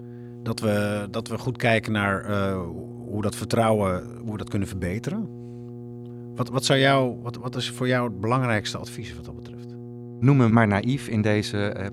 Dat we, dat we goed kijken naar uh, hoe we dat vertrouwen hoe dat kunnen verbeteren. Wat wat zou jou, wat, wat is voor jou het belangrijkste advies wat dat betreft? Noem me maar naïef in deze uh,